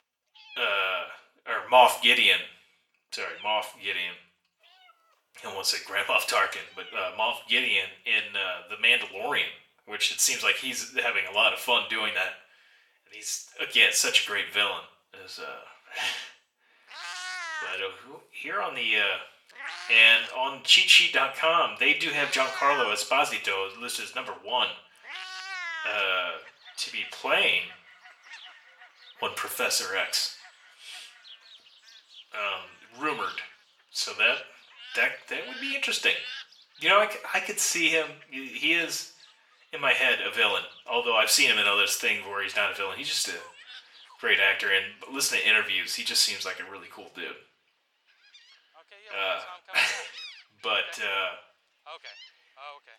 or Moff Gideon. Sorry, Moff Gideon. He wants said Grand Moff Tarkin, but uh Moff Gideon in uh The Mandalorian, which it seems like he's having a lot of fun doing that. And he's again such a great villain as uh but uh, who, here on the uh, and on CheatSheet.com they do have Giancarlo Esposito listed as number 1 uh, to be playing one professor x um, rumored so that that that would be interesting you know i c- i could see him he is in my head a villain although i've seen him in other things where he's not a villain he's just a great actor and listen to interviews he just seems like a really cool dude Uh, but uh,